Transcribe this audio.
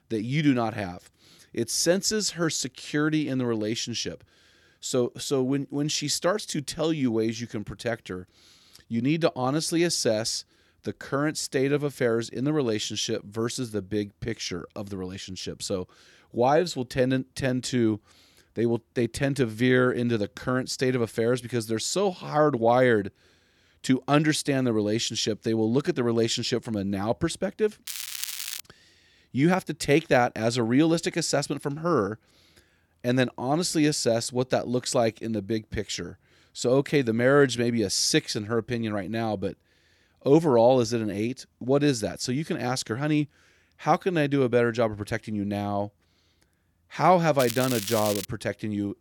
that you do not have it senses her security in the relationship so so when when she starts to tell you ways you can protect her you need to honestly assess the current state of affairs in the relationship versus the big picture of the relationship so wives will tend tend to they will they tend to veer into the current state of affairs because they're so hardwired to understand the relationship, they will look at the relationship from a now perspective. You have to take that as a realistic assessment from her and then honestly assess what that looks like in the big picture. So, okay, the marriage may be a six in her opinion right now, but overall, is it an eight? What is that? So you can ask her, honey, how can I do a better job of protecting you now? How have I done a job of protecting you